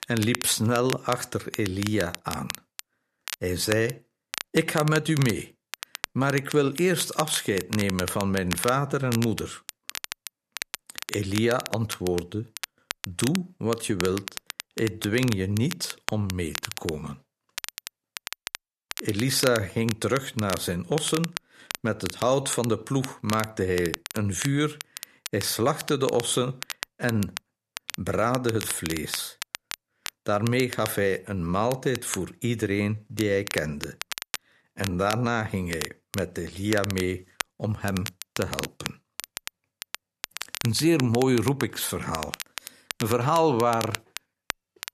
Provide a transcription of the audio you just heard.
en liep snel achter Elia aan. Hij zei: Ik ga met u mee, maar ik wil eerst afscheid nemen van mijn vader en moeder. Elia antwoordde, Doe wat je wilt. Ik dwing je niet om mee te komen. Elisa ging terug naar zijn ossen. Met het hout van de ploeg maakte hij een vuur. Hij slachtte de ossen en braadde het vlees. Daarmee gaf hij een maaltijd voor iedereen die hij kende. En daarna ging hij met Elia mee om hem te helpen. Een zeer mooi Roepiksverhaal. Een verhaal waar